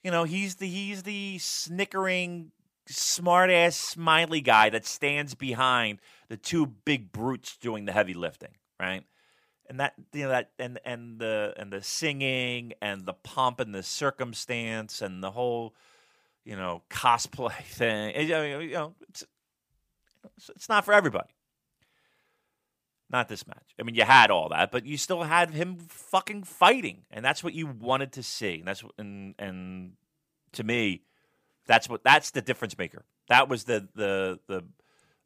you know he's the he's the snickering smart-ass, smiley guy that stands behind the two big brutes doing the heavy lifting right and that you know that and and the and the singing and the pomp and the circumstance and the whole you know cosplay thing I mean, you know. It's, it's not for everybody, not this match. I mean, you had all that, but you still had him fucking fighting, and that's what you wanted to see and that's and and to me that's what that's the difference maker that was the the the